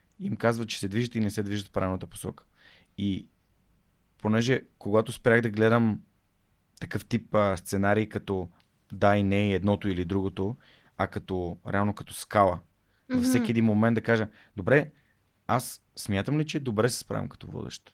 им казва, че се движат и не се движат в правилната посока. И понеже, когато спрях да гледам такъв тип сценарий, като да и не едното или другото, а като, реално, като скала, mm-hmm. във всеки един момент да кажа, добре, аз смятам ли, че добре се справям като